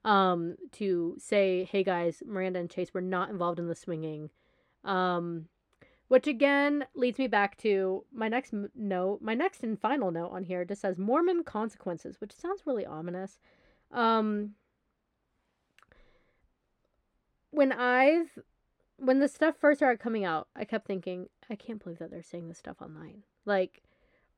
um, to say, "Hey, guys, Miranda and Chase were not involved in the swinging." Um, which again leads me back to my next m- note my next and final note on here just says mormon consequences which sounds really ominous um, when i when the stuff first started coming out i kept thinking i can't believe that they're saying this stuff online like